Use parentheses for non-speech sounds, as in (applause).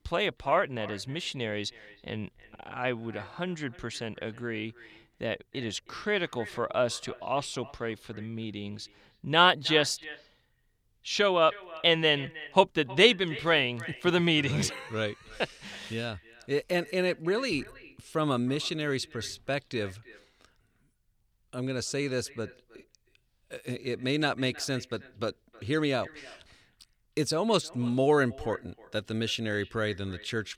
play a part in that as missionaries, and I would hundred percent agree that it is critical for us to also pray for the meetings not just show up and then hope that they've been praying for the meetings right, right. (laughs) yeah it, and and it really from a missionary's perspective i'm going to say this but it, it may not make sense but but hear me out it's almost more important that the missionary pray than the church